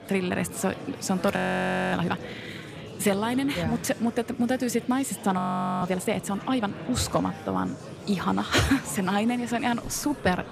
trilleristä se, se on todella hyvä sellainen, yeah. mutta se, mut, mut täytyy sitten naisista sanoa vielä se, että se on aivan uskomattoman ihana se nainen, ja se on ihan super